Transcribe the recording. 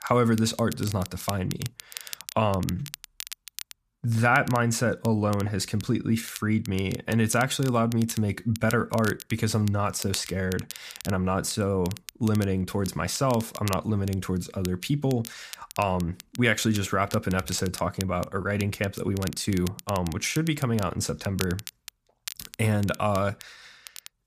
However, this art does not define me. Um that mindset alone has completely freed me and it's actually allowed me to make better art because I'm not so scared and I'm not so limiting towards myself, I'm not limiting towards other people. Um we actually just wrapped up an episode talking about a writing camp that we went to um, which should be coming out in September. And uh,